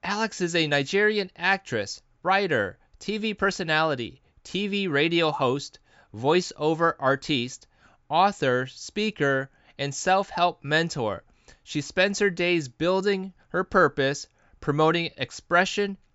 Alex is a Nigerian actress, writer, TV personality TV radio host voiceover artiste author speaker and self-help mentor she spends her days building her purpose promoting expression